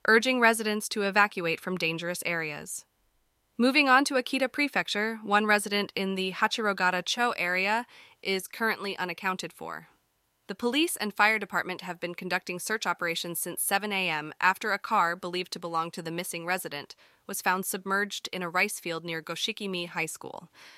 urging residents to evacuate from dangerous areas. Moving on to Akita prefecture, one resident in the Hachirogata Cho area is currently unaccounted for. The police and fire department have been conducting search operations since 7 a.m. after a car believed to belong to the missing resident was found submerged in a rice field near Goshikimi High School.